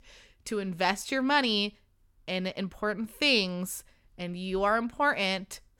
to invest your money in important things. And you are important.